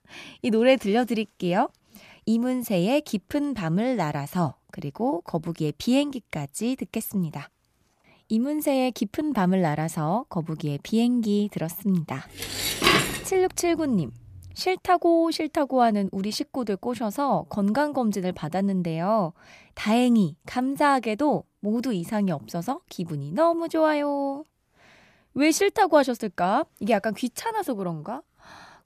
이 노래 들려드릴게요. 이문세의 깊은 밤을 날아서 그리고 거북이의 비행기까지 듣겠습니다. 이문세의 깊은 밤을 날아서 거북이의 비행기 들었습니다. 7679님, 싫다고 싫다고 하는 우리 식구들 꼬셔서 건강검진을 받았는데요. 다행히, 감사하게도 모두 이상이 없어서 기분이 너무 좋아요. 왜 싫다고 하셨을까? 이게 약간 귀찮아서 그런가?